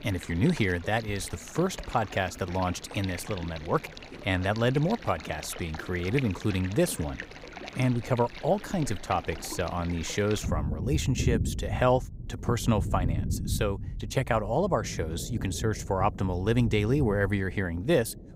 and if you're new here, that is the first podcast that launched in this little network. And that led to more podcasts being created, including this one. And we cover all kinds of topics on these shows from relationships to health to personal finance. So to check out all of our shows, you can search for Optimal Living Daily wherever you're hearing this